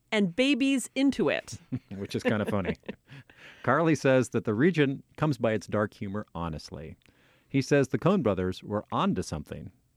and babies into it which is kind of funny carly says that the region comes by its dark humor honestly he says the cone brothers were onto something